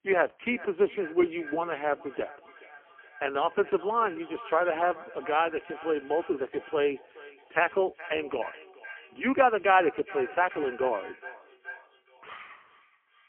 You have key positions where you want to have the depth. And the offensive line, you just try to have a guy that can play multiple, that can play tackle and guard. You got a guy that can play tackle and guard.